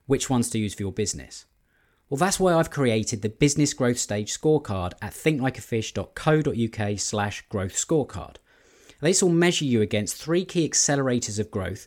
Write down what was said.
which ones to use for your business? Well, that's why I've created the Business Growth Stage Scorecard at thinklikeafish.co.uk slash growth scorecard. This will measure you against three key accelerators of growth